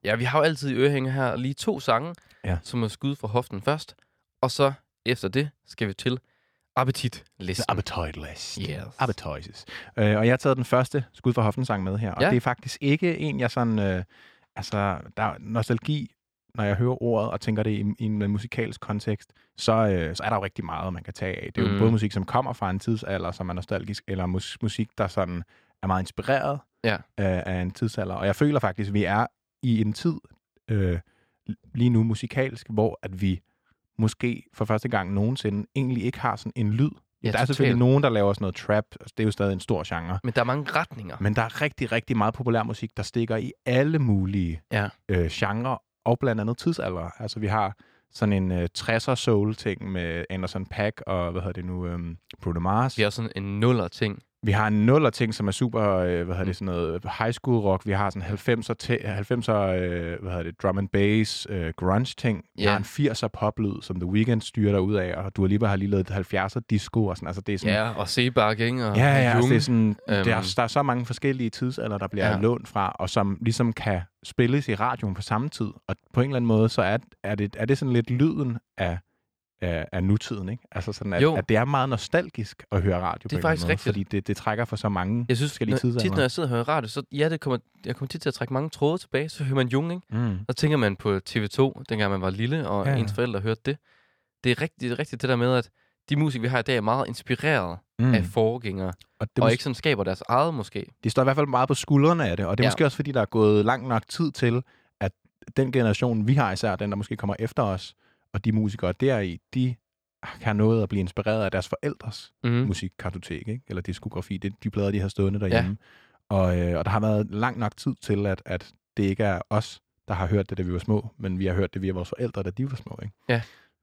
Ja, vi har jo altid i her lige to sange, ja. som er skud fra hoften først, og så efter det skal vi til Appetit-listen. appetit yes. øh, Og jeg har taget den første skud fra hoften-sang med her, og ja. det er faktisk ikke en, jeg sådan... Øh, altså, der, nostalgi, når jeg hører ordet og tænker det i, i en, en, en musikalsk kontekst, så, øh, så er der jo rigtig meget, man kan tage af. Det er mm. jo både musik, som kommer fra en tidsalder, som er nostalgisk, eller musik, der sådan er meget inspireret, Ja. Af, af en tidsalder. Og jeg føler faktisk, at vi er i en tid, øh, lige nu musikalsk, hvor at vi måske for første gang nogensinde egentlig ikke har sådan en lyd. Ja, der totale. er selvfølgelig nogen, der laver sådan noget trap. Det er jo stadig en stor genre. Men der er mange retninger. Men der er rigtig, rigtig meget populær musik, der stikker i alle mulige ja. øh, genre, og blandt andet tidsalder. Altså vi har sådan en 60'er-soul-ting øh, med Anderson Pack og, hvad hedder det nu, øhm, Bruno Mars. Vi har sådan en nuller-ting. Vi har en nul af ting, som er super øh, hvad det, sådan noget, high school rock. Vi har sådan 90'er t- 90, øh, det, drum and bass, øh, grunge ting. Yeah. Vi har en 80'er poplyd, som The Weeknd styrer dig ud af. Og du har lige bare lavet et 70'er disco. Ja, og, sådan. altså, det er sådan, yeah, Og ja, yeah, yeah, ja altså, er sådan, um, det er, der er så mange forskellige tidsalder, der bliver yeah. lånt fra. Og som ligesom kan spilles i radioen på samme tid. Og på en eller anden måde, så er, er det, er det sådan lidt lyden af af, af nutiden, ikke? Altså sådan at, jo. at det er meget nostalgisk at høre radio. Det er faktisk noget, rigtigt. Fordi det det trækker for så mange. Jeg synes forskellige når, tit, når jeg sidder og hører radio, så ja, det kommer jeg kommer til til at trække mange tråde tilbage, så hører man Jung, ikke? Mm. Så tænker man på TV2, dengang man var lille og ja. ens forældre hørte det. Det er rigtigt det er rigtigt det der med at de musik vi har i dag er meget inspireret mm. af forgængere og, og ikke som skaber deres eget måske. De står i hvert fald meget på skuldrene af det, og det er ja. måske også fordi der er gået lang nok tid til at den generation vi har især, den der måske kommer efter os og de musikere der i de har noget at blive inspireret af deres forældres mm-hmm. musikkartotek, ikke? Eller diskografi. De det dybplader de, de har stående derhjemme. Ja. Og øh, og der har været lang nok tid til at, at det ikke er os, der har hørt det da vi var små, men vi har hørt det via vores forældre, da de var små, ikke? Ja.